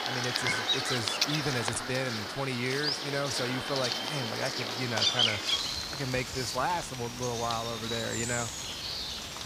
i mean, it's as, it's as even as it's been in 20 years, you know, so you feel like, damn, like i could, you know, kind of, i can make this last a little while over there, you know. Mm-hmm.